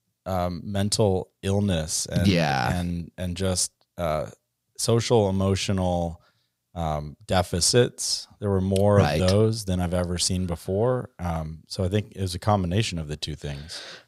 mental illness and yeah. and and just uh social emotional um deficits. There were more right. of those than I've ever seen before. Um so I think it was a combination of the two things.